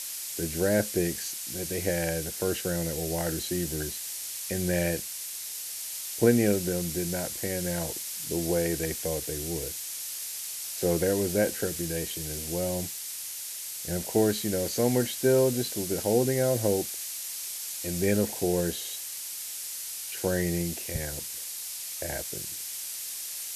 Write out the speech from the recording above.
the draft picks that they had in the first round that were wide receivers, and that plenty of them did not pan out the way they thought they would. So there was that trepidation as well. And of course, you know, so much still just holding out hope. And then, of course, training camp. Happened,